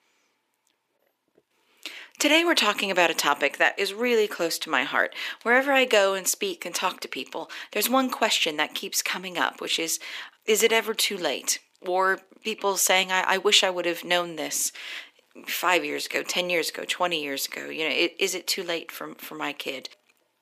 today we're talking about a topic that is really close to my heart wherever i go and speak and talk to people there's one question that keeps coming up which is is it ever too late or people saying i, I wish i would have known this five years ago ten years ago 20 years ago you know it- is it too late for, for my kid